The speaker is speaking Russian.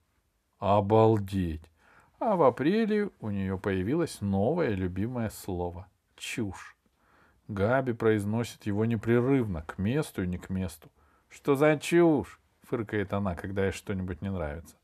«обалдеть». А в апреле у нее появилось новое любимое слово «чушь». Габи произносит его непрерывно, к месту и не к месту. «Что за чушь?» — фыркает она, когда ей что-нибудь не нравится.